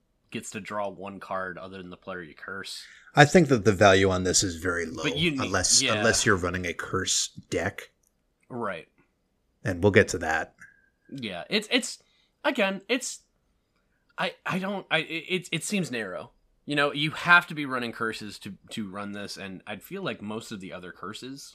gets to draw one card other than the player you curse. I think that the value on this is very low, you, unless yeah. unless you're running a curse deck, right? And we'll get to that. Yeah, it's it's again, it's I I don't I it it seems narrow. You know, you have to be running curses to, to run this, and I'd feel like most of the other curses